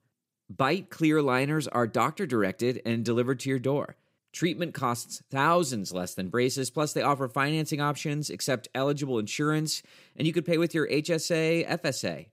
Bite clear liners are doctor directed and delivered to your door. Treatment costs thousands less than braces, plus, they offer financing options, accept eligible insurance, and you could pay with your HSA, FSA.